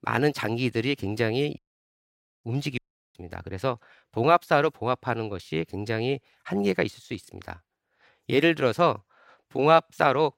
많은 장기들이 굉장히 연약하고 움직임이 많습니다. 그래서 봉합사로 봉합하는 것이 굉장히 한계가 있을 수 있습니다. 예를 들어서 봉합사로